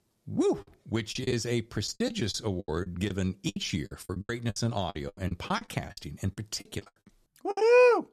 which is a prestigious award given each year for greatness in audio and podcasting in particular.